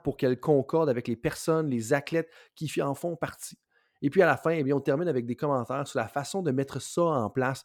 pour qu'elle concorde avec les personnes, les athlètes qui en font partie? Et puis à la fin, eh bien, on termine avec des commentaires sur la façon de mettre ça en place.